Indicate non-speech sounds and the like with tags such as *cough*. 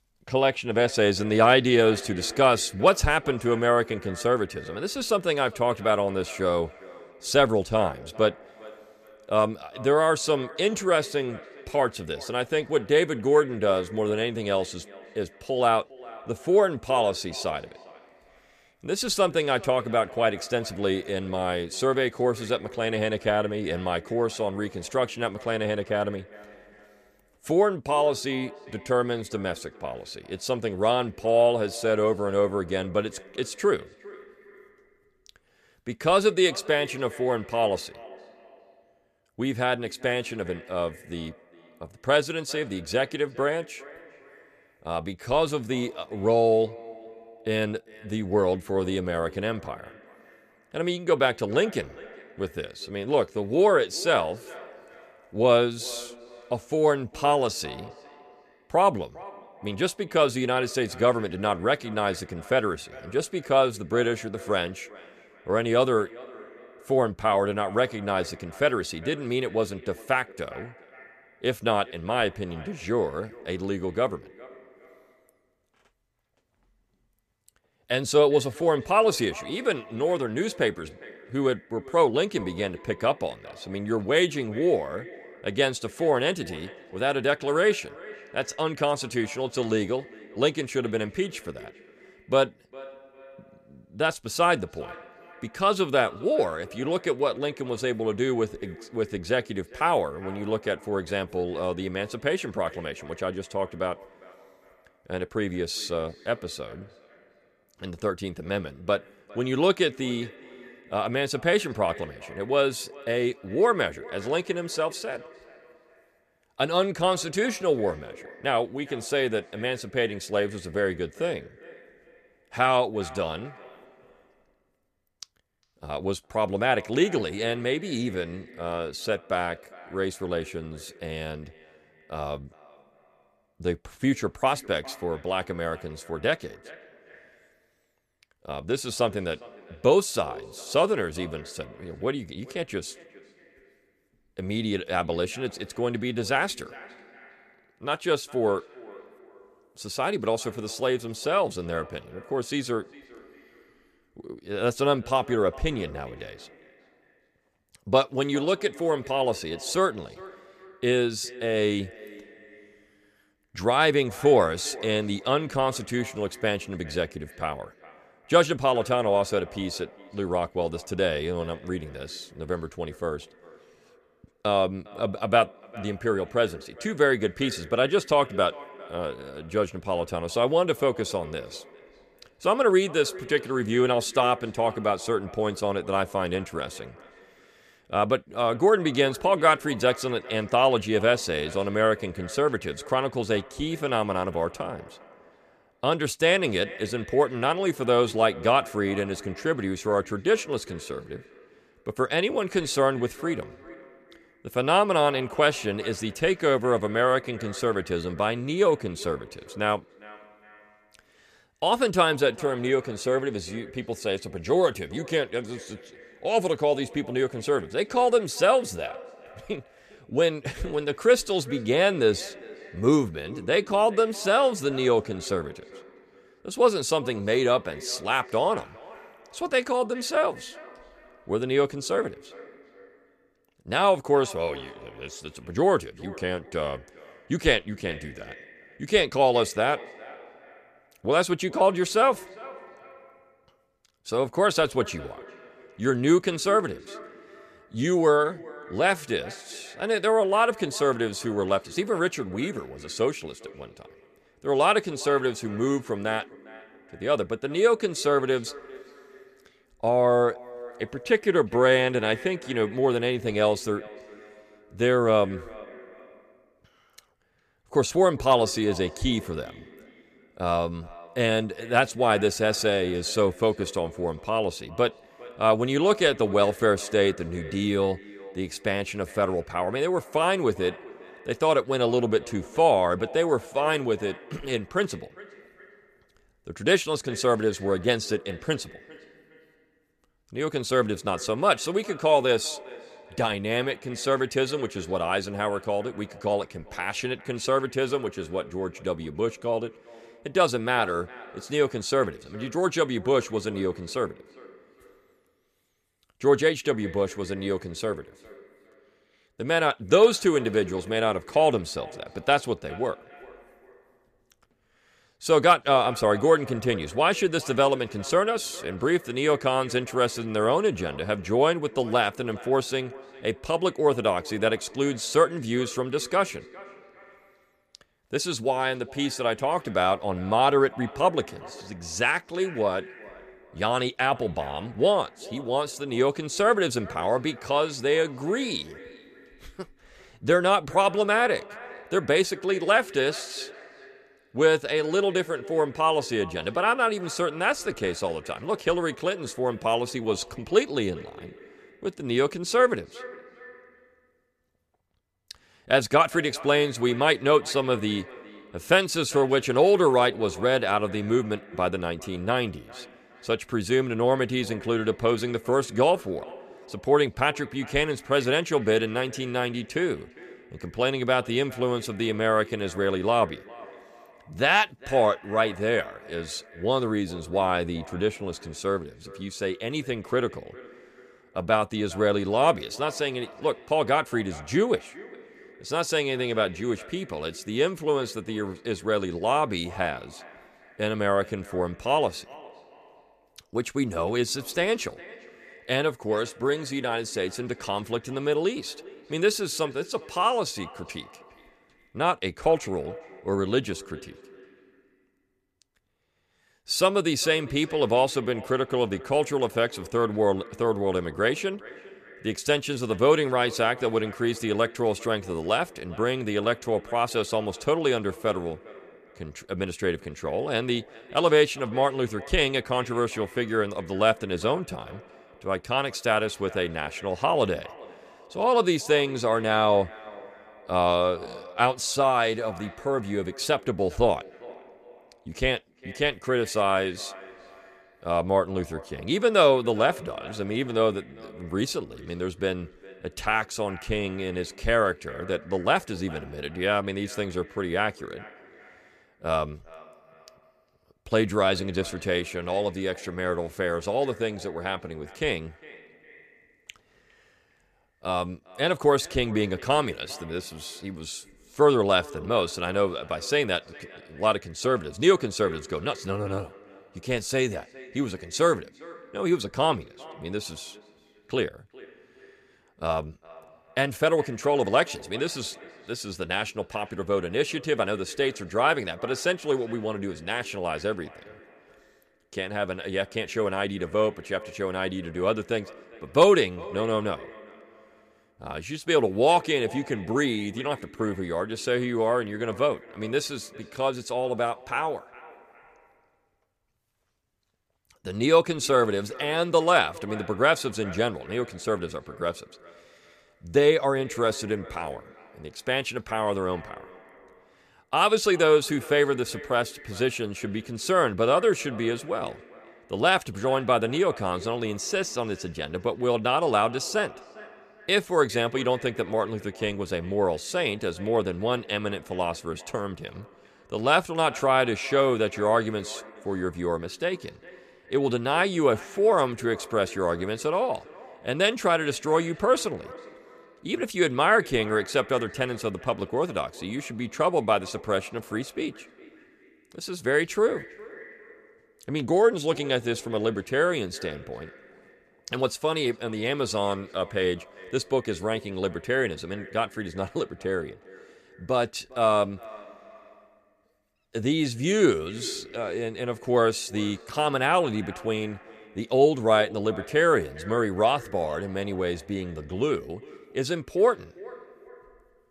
Collection of essays and the ideas to discuss what's happened to American conservatism. And this is something I've talked about on this show several times, but um, there are some interesting parts of this. And I think what David Gordon does more than anything else is, is pull out the foreign policy side of it. And this is something I talk about quite extensively in my survey courses at McClanahan Academy, in my course on Reconstruction at McClanahan Academy. Foreign policy determines domestic policy. It's something Ron Paul has said over and over again, but it's it's true. Because of the expansion of foreign policy, we've had an expansion of an, of the of the presidency of the executive branch, uh, because of the role in the world for the American Empire. And I mean, you can go back to Lincoln with this. I mean, look, the war itself was a foreign policy problem i mean just because the united states government did not recognize the confederacy and just because the british or the french or any other foreign power did not recognize the confederacy didn't mean it wasn't de facto if not in my opinion de jure a legal government and so it was a foreign policy issue even northern newspapers who had, were pro lincoln began to pick up on this i mean you're waging war Against a foreign entity without a declaration. That's unconstitutional. It's illegal. Lincoln should have been impeached for that. But that's beside the point. Because of that war, if you look at what Lincoln was able to do with, with executive power, when you look at, for example, uh, the Emancipation Proclamation, which I just talked about in a previous uh, episode in the 13th Amendment, but when you look at the uh, Emancipation Proclamation. It was a war measure, as Lincoln himself said, an unconstitutional war measure. Now, we can say that emancipating slaves was a very good thing. How it was done uh, was problematic legally and maybe even uh, set back race relations and uh, the future prospects for black Americans for decades. Uh, this is something that. Both sides, Southerners even said, you know, what do you you can't just immediate abolition. It's, it's going to be a disaster, not just for society, but also for the slaves themselves in their opinion. Of course these are that's an unpopular opinion nowadays. But when you look at foreign policy, it certainly is a driving force in the unconstitutional expansion of executive power judge napolitano also had a piece at lou rockwell this today, and you know, i'm reading this november 21st, um, about the imperial presidency. two very good pieces, but i just talked about uh, judge napolitano, so i wanted to focus on this. so i'm going to read this particular review, and i'll stop and talk about certain points on it that i find interesting. Uh, but uh, gordon begins, paul gottfried's excellent anthology of essays on american conservatives chronicles a key phenomenon of our times. Understanding it is important not only for those like Gottfried and his contributors who are traditionalist conservative, but for anyone concerned with freedom. The phenomenon in question is the takeover of American conservatism by neoconservatives. Now, oftentimes that term neoconservative, as people say, it's a pejorative. You can't—it's it's awful to call these people neoconservatives. They call themselves that. *laughs* when when the Crystals began this. Movement. They called themselves the neoconservatives. This wasn't something made up and slapped on them. It's what they called themselves. were the neoconservatives. Now, of course, oh, well, you—it's it's a pejorative. You can't, uh, you can't, you can't do that. You can't call us that. Well, that's what you called yourself. So, of course, that's what you are. You're new conservatives. You were. Leftists, and there were a lot of conservatives who were leftists. Even Richard Weaver was a socialist at one time. There are a lot of conservatives who moved from that to the other. But the neoconservatives are a particular brand, and I think, you know, more than anything else, they're, they're, um, of course, foreign policy is a key for them. Um, And that's why this essay is so focused on foreign policy. But uh, when you look at the welfare state, the New Deal, the expansion of federal power i mean they were fine with it they thought it went a little bit too far but they were fine with it in principle the traditionalist conservatives were against it in principle neoconservatives not so much so we could call this dynamic conservatism which is what eisenhower called it we could call it compassionate conservatism which is what george w bush called it it doesn't matter it's neoconservatism I mean, george w bush was a neoconservative george h.w bush was a neoconservative they may not, those two individuals may not have called themselves that but that's what they were so God, uh, i'm sorry gordon continues why should this development concern us in brief the neocons interested in their own agenda have joined with the left in enforcing a public orthodoxy that excludes certain views from discussion this is why in the piece that i talked about on moderate republicans this is exactly what Yanni Applebaum wants. He wants the neoconservatives in power because they agree. *laughs* They're not problematic. They're basically leftists with a little different foreign policy agenda, but I'm not even certain that's the case all the time. Look, Hillary Clinton's foreign policy was completely in line with the neoconservatives. As Gottfried explains, we might note some of the offenses for which an older right was read out of the movement by the 1990s. Such presumed enormities included opposing the first Gulf War, supporting Patrick Buchanan's presidential bid in 1992, and complaining about the influence of the American Israeli lobby. That part right there is one of the reasons why the traditionalist conservatives, if you say anything critical about the Israeli lobby, it's not saying any, look, Paul Gottfried is Jewish. It's not saying anything about Jewish people, it's the influence that the Israeli lobby has in American foreign policy which we know is substantial and of course brings the united states into conflict in the middle east i mean this is something it's a policy critique not a cultural or religious critique some of these same people have also been critical of the cultural effects of third world, third world immigration the extensions of the voting rights act that would increase the electoral strength of the left and bring the electoral process almost totally under federal administrative control and the elevation of Martin Luther King, a controversial figure of the left in his own time, to iconic status with a national holiday. So all of these things are now uh, outside of the purview of acceptable thought. You can't you can't criticize uh, Martin Luther King, even though the left does, I mean even though that recently, I mean there's been attacks on King in his character that the left has even admitted. Yeah, I mean these things are pretty accurate. Um, plagiarizing a dissertation, all of the extramarital affairs, all the things that were happening with King, um, and of course King being a communist. And this was—he was further left than most. And I know by saying that a lot of conservatives, neoconservatives, go nuts. No, no, no, no. You can't say that he was a conservative. No, he was a communist. I mean, this is clear. Um, and federal control of elections. I mean, this is. This is the national popular vote initiative. I know the states are driving that, but essentially, what we want to do is nationalize everything. Can't have an, yeah, Can't show an ID to vote, but you have to show an ID to do other things. But voting, no, no, no. Uh, you should just be able to walk in if you can breathe. You don't have to prove who you are. Just say who you are, and you're going to vote. I mean, this is because it's all about power. The neoconservatives and the left. I mean, the progressives in general. Neoconservatives are progressives. They are interested in power. And the expansion of power of their own power. Obviously, those who favor the suppressed position should be concerned, but others should be as well. The left, joined by the neocons, not only insists on its agenda, but will not allow dissent. If, for example, you don't think that Martin Luther King was a moral saint, as more than one eminent philosopher has termed him, the left will not try to show that your arguments for your view are mistaken. It will deny you a forum to express your arguments at all, and then try to destroy you personally. Even if you admire King or accept other tenets of the public orthodoxy, you should be troubled by the suppression of free speech. This is very true. I mean, Gordon's looking at this from a libertarian standpoint. And what's funny on the Amazon page, this book is ranking libertarianism, I and mean, Gottfried is not a libertarian. But um, these views, uh, and, and of course, the commonality between the old right and the libertarians, Murray Rothbard in many ways being the glue. Is important